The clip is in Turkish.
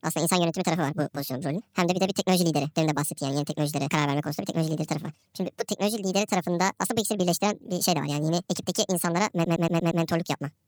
aslında insan yönetimi tarafı var bu pozisyonun, bu rolün hem de bir de bir teknoloji lideri. Demin de yani yeni teknolojileri karar verme konusunda bir teknoloji lideri tarafı var. Şimdi bu teknoloji lideri tarafında aslında bu ikisini birleştiren bir şey de var. Yani yeni ekipteki insanlara mentorluk yapma.